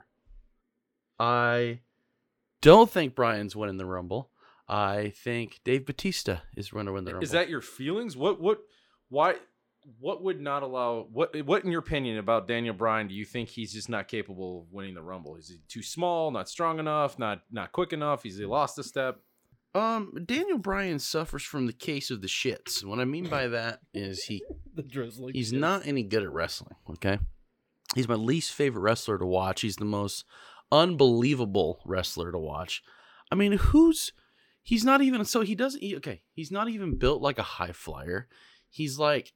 I don't think Brian's winning the rumble. I think Dave Batista is running the rumble. Is that your feelings? What? What? Why? What would not allow? What? What? In your opinion about Daniel Bryan, do you think he's just not capable of winning the rumble? Is he too small? Not strong enough? Not not quick enough? He's he lost a step. Um, Daniel Bryan suffers from the case of the shits. What I mean by that is he, the He's not any good at wrestling. Okay, he's my least favorite wrestler to watch. He's the most unbelievable wrestler to watch. I mean, who's he's not even so he doesn't okay he's not even built like a high flyer he's like